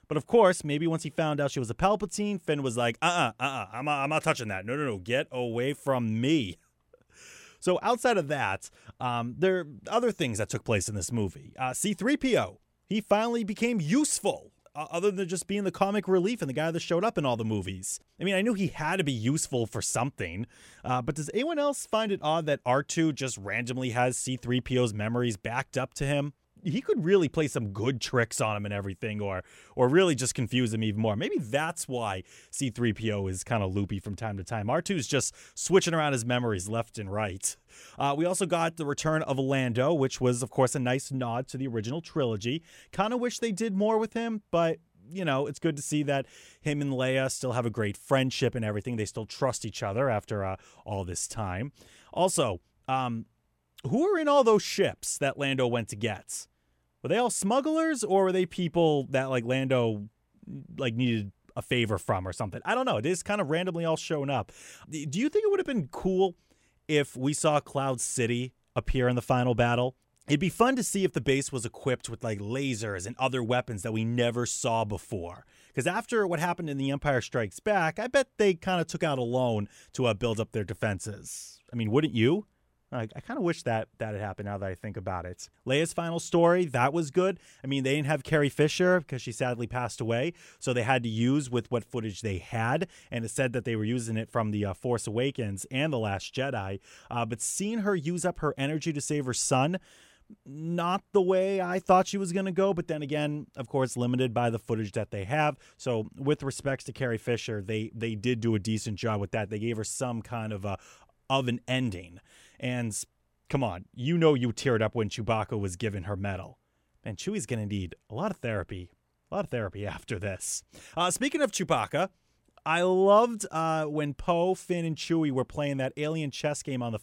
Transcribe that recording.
But of course, maybe once he found out she was a Palpatine, Finn was like, uh uh-uh, uh, uh uh, I'm, I'm not touching that. No, no, no. Get away from me. so outside of that, um, there are other things that took place in this movie uh, C3PO. He finally became useful. Other than just being the comic relief and the guy that showed up in all the movies. I mean, I knew he had to be useful for something, uh, but does anyone else find it odd that R2 just randomly has C3PO's memories backed up to him? he could really play some good tricks on him and everything or or really just confuse him even more maybe that's why c-3po is kind of loopy from time to time r2 is just switching around his memories left and right uh we also got the return of lando which was of course a nice nod to the original trilogy kind of wish they did more with him but you know it's good to see that him and leia still have a great friendship and everything they still trust each other after uh, all this time also um who are in all those ships that Lando went to get? Were they all smugglers or were they people that like Lando like needed a favor from or something? I don't know. It is kind of randomly all showing up. Do you think it would have been cool if we saw Cloud City appear in the final battle? It'd be fun to see if the base was equipped with like lasers and other weapons that we never saw before. Because after what happened in the Empire Strikes Back, I bet they kind of took out a loan to uh, build up their defenses. I mean, wouldn't you? I, I kind of wish that that had happened now that I think about it Leia's final story that was good I mean they didn't have Carrie Fisher because she sadly passed away so they had to use with what footage they had and it said that they were using it from the uh, force awakens and the last Jedi uh, but seeing her use up her energy to save her son not the way I thought she was gonna go but then again of course limited by the footage that they have so with respects to Carrie Fisher they they did do a decent job with that they gave her some kind of a of an ending, and come on, you know you teared up when Chewbacca was given her medal. And Chewie's gonna need a lot of therapy, a lot of therapy after this. Uh, speaking of Chewbacca, I loved uh, when Poe, Finn, and Chewie were playing that alien chess game on the